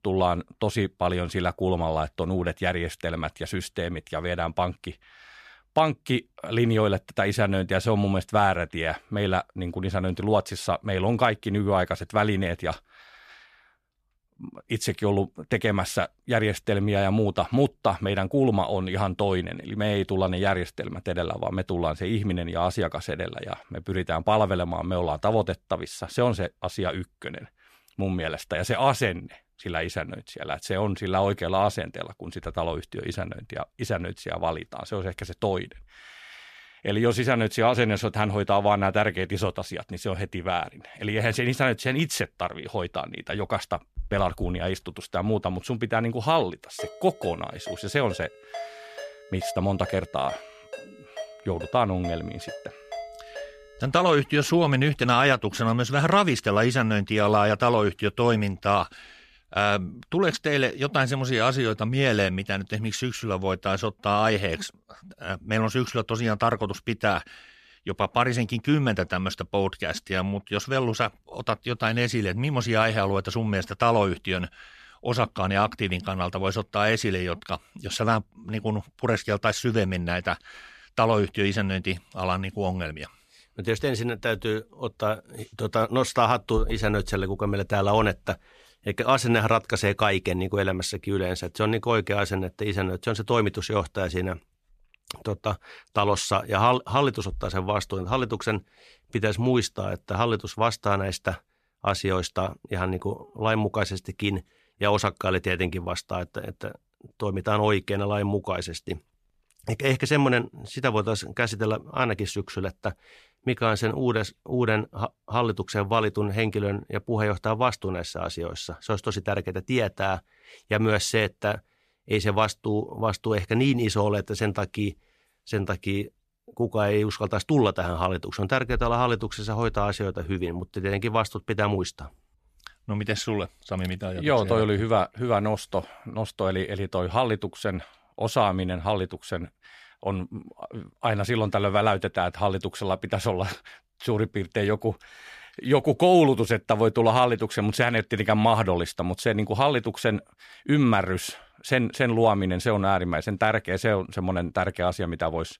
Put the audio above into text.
tullaan tosi paljon sillä kulmalla, että on uudet järjestelmät ja systeemit, ja viedään pankki Pankkilinjoille tätä isännöintiä, se on mun mielestä väärä tie. Meillä, niin kuin Luotsissa, meillä on kaikki nykyaikaiset välineet ja itsekin ollut tekemässä järjestelmiä ja muuta, mutta meidän kulma on ihan toinen. Eli me ei tulla ne järjestelmät edellä, vaan me tullaan se ihminen ja asiakas edellä ja me pyritään palvelemaan, me ollaan tavoitettavissa. Se on se asia ykkönen mun mielestä ja se asenne sillä isännöitsijällä. Että se on sillä oikealla asenteella, kun sitä taloyhtiö isännöitsijää valitaan. Se on ehkä se toinen. Eli jos isännöitsijä asenne on, että hän hoitaa vain nämä tärkeät isot asiat, niin se on heti väärin. Eli eihän sen isännöitsijän itse tarvitse hoitaa niitä jokaista pelarkuunia, istutusta ja muuta, mutta sun pitää niin kuin hallita se kokonaisuus. Ja se on se, mistä monta kertaa joudutaan ongelmiin sitten. Tämän taloyhtiö Suomen yhtenä ajatuksena on myös vähän ravistella isännöintialaa ja taloyhtiö toimintaa. Tuleeko teille jotain semmoisia asioita mieleen, mitä nyt esimerkiksi syksyllä voitaisiin ottaa aiheeksi? Meillä on syksyllä tosiaan tarkoitus pitää jopa parisenkin kymmentä tämmöistä podcastia, mutta jos Vellu sä otat jotain esille, että millaisia aihealueita sun mielestä taloyhtiön osakkaan ja aktiivin kannalta voisi ottaa esille, jotka, jos sä vähän niin pureskeltais pureskeltaisiin syvemmin näitä taloyhtiön niin ongelmia? Mutta no tietysti ensin täytyy ottaa, tuota, nostaa hattu isännöitselle, kuka meillä täällä on, että asenne ratkaisee kaiken niin kuin elämässäkin yleensä. Että se on niin kuin oikea asenne, että, isän, että se on se toimitusjohtaja siinä tota, talossa ja hallitus ottaa sen vastuun. Että hallituksen pitäisi muistaa, että hallitus vastaa näistä asioista ihan niin lainmukaisestikin ja osakkaille tietenkin vastaa, että, että toimitaan ja lainmukaisesti. Ehkä, semmoinen, sitä voitaisiin käsitellä ainakin syksyllä, että mikä on sen uudes, uuden hallituksen valitun henkilön ja puheenjohtajan vastuu näissä asioissa. Se olisi tosi tärkeää tietää ja myös se, että ei se vastuu, vastuu ehkä niin iso ole, että sen takia, sen takia kuka ei uskaltaisi tulla tähän hallitukseen. On tärkeää olla hallituksessa hoitaa asioita hyvin, mutta tietenkin vastuut pitää muistaa. No miten sulle, Sami, mitä ajatuksia? Joo, toi oli hyvä, hyvä nosto, nosto eli, eli toi hallituksen, osaaminen hallituksen on aina silloin tällöin väläytetään, että hallituksella pitäisi olla suurin piirtein joku, joku, koulutus, että voi tulla hallituksen, mutta sehän ei ole tietenkään mahdollista, mutta se niin kuin hallituksen ymmärrys, sen, sen, luominen, se on äärimmäisen tärkeä, se on semmoinen tärkeä asia, mitä voisi